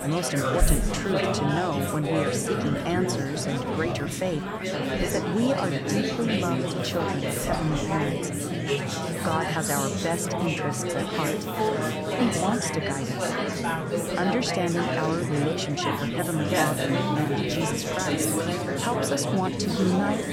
The most important truth to know when we are seeking answers and greater faith. Is that we are deeply loved children of heavenly parents. God has our best interests at heart. He wants to guide us. Understanding our relationship with Heavenly Father and Jesus Christ helps us want to unite